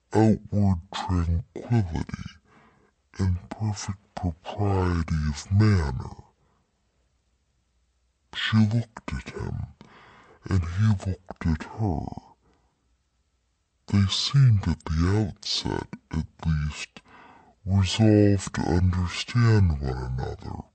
outward tranquillity and perfect propriety of manner. She looked at him, and he looked at her. They seemed, at the outset, at least, resolved to understand one another,